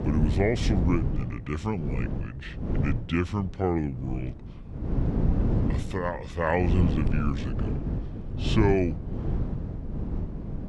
But it was also written in a different language in a different part of the world, a th- thousands of years ago. So.